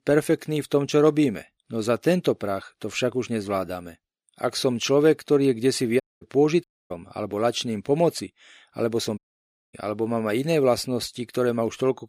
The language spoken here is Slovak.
perfektní v tom, čo robíme, no za tento prach to však už nezvládame. Ak som človek, ktorý je kdesi v jadre pôžitkárom alebo lačným pomoci, alebo som alebo mám aj iné vlastnosti, ktoré ma už